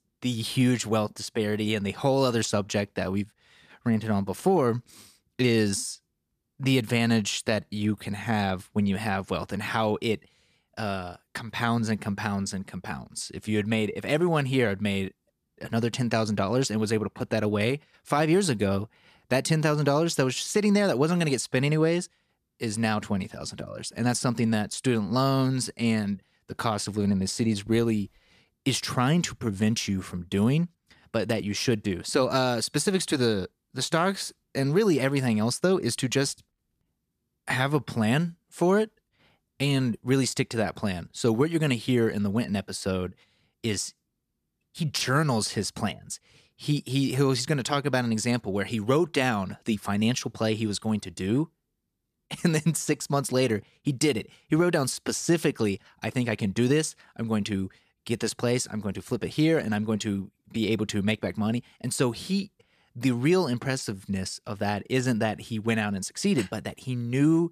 the huge wealth disparity. And the whole other subject that we've ranted on before is the advantage that you can have when you have wealth and how it uh, compounds and compounds and compounds. If you had made, if everyone here had made, another $10000 and was able to put that away five years ago that $10000 that was sitting there that wasn't going to get spent anyways is now $20000 and that's something that student loans and the cost of living in the cities really is trying to prevent you from doing but that you should do so uh specifics to the the stocks and really everything else though is to just have a plan for it and really stick to that plan so what you're going to hear in the winton episode is he journals his plans. He he he's going to talk about an example where he wrote down the financial play he was going to do, and then six months later he did it. He wrote down specifically, "I think I can do this. I'm going to get this place. I'm going to flip it here, and I'm going to be able to make back money." And so he, the real impressiveness of that isn't that he went out and succeeded, but that he knew